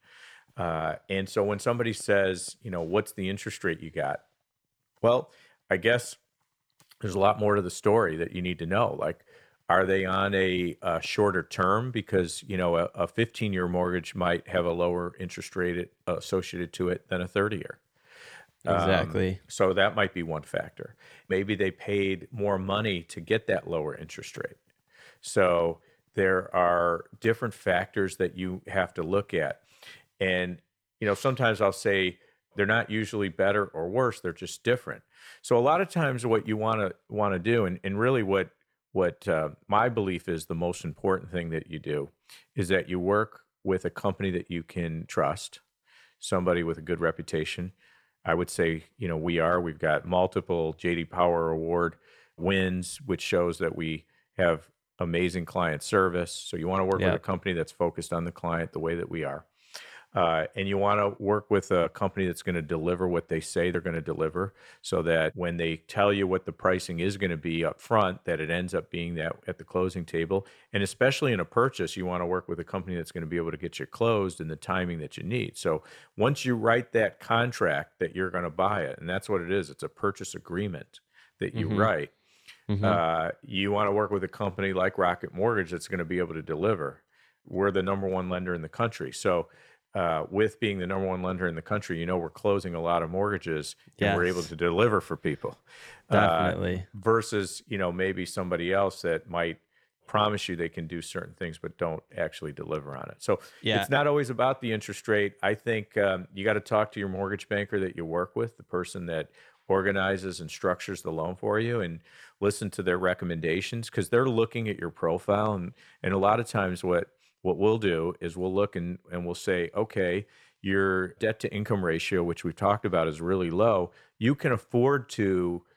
and so when somebody says you know what's the interest rate you got well i guess there's a lot more to the story that you need to know like are they on a, a shorter term because you know a 15 year mortgage might have a lower interest rate associated to it than a 30 year exactly um, so that might be one factor maybe they paid more money to get that lower interest rate so there are different factors that you have to look at and you know sometimes i'll say they're not usually better or worse they're just different so a lot of times what you want to want to do and, and really what what uh, my belief is the most important thing that you do is that you work with a company that you can trust somebody with a good reputation I would say you know we are we've got multiple JD power award wins which shows that we have amazing client service so you want to work yeah. with a company that's focused on the client the way that we are uh, and you want to work with a company that's going to deliver what they say they're going to deliver, so that when they tell you what the pricing is going to be up front, that it ends up being that at the closing table. And especially in a purchase, you want to work with a company that's going to be able to get you closed in the timing that you need. So once you write that contract that you're going to buy it, and that's what it is—it's a purchase agreement that you mm-hmm. write—you mm-hmm. uh, want to work with a company like Rocket Mortgage that's going to be able to deliver. We're the number one lender in the country, so uh with being the number one lender in the country you know we're closing a lot of mortgages yes. and we're able to deliver for people definitely uh, versus you know maybe somebody else that might promise you they can do certain things but don't actually deliver on it so yeah it's not always about the interest rate i think um, you got to talk to your mortgage banker that you work with the person that organizes and structures the loan for you and listen to their recommendations because they're looking at your profile and and a lot of times what what we'll do is we'll look and, and we'll say, okay, your debt to income ratio, which we've talked about, is really low. You can afford to